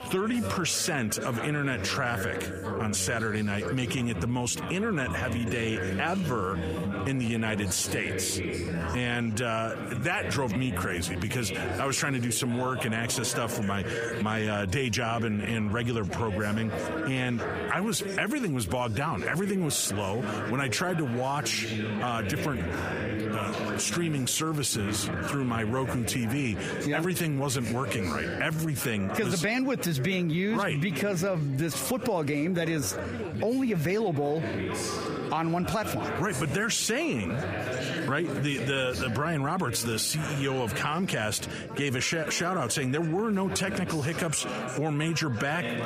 Thirty percent of internet traffic on Saturday night, making it the most internet-heavy day ever in the United States, and uh, that drove me crazy because I was trying to do some work and access stuff for my my uh, day job and, and regular programming, and I was everything was bogged down, everything was slow when I tried to watch uh, different. Uh, streaming services through my Roku TV, yeah. everything wasn't working right. Everything because the bandwidth is being used right. because of this football game that is only available on one platform. Right, but they're saying, right? The the uh, Brian Roberts, the CEO of Comcast, gave a sh- shout out saying there were no technical hiccups or major back